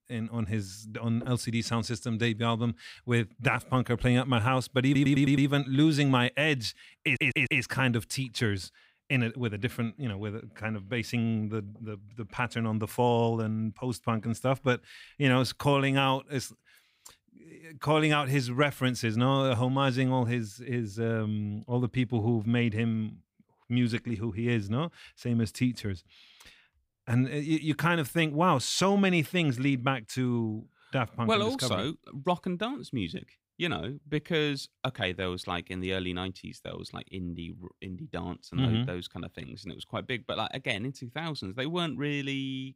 in on his on LCD Sound System debut album with Daft Punker playing at my house. But even losing my edge is kind of teachers in it with a different, you know, with a kind of basing the the the pattern on the fall and post punk and stuff. But you know, it's calling out. It's, Calling out his references, no, homaging all his his um all the people who've made him musically who he is, no, same as teachers, and you, you kind of think, wow, so many things lead back to Daft Punk. Well, also rock and dance music, you know, because okay, there was like in the early nineties there was like indie indie dance and mm-hmm. those, those kind of things, and it was quite big, but like again in two thousands they weren't really